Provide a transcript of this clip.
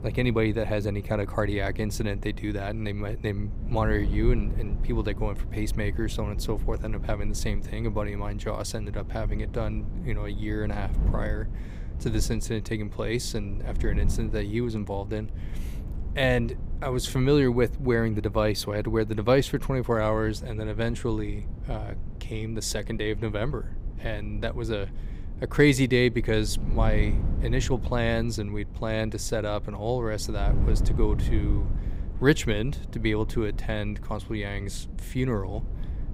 like anybody that has any kind of cardiac incident, they do that and they they monitor you and, and people that go in for pacemakers, so on and so forth, end up having the same thing. A buddy of mine, Joss, ended up having it done, you know, a year and a half prior to this incident taking place and after an incident that he was involved in. And I was familiar with wearing the device. So I had to wear the device for 24 hours and then eventually uh, came the second day of November. And that was a, a crazy day because my... Initial plans and we'd planned to set up, and all the rest of that was to go to Richmond to be able to attend Constable Yang's funeral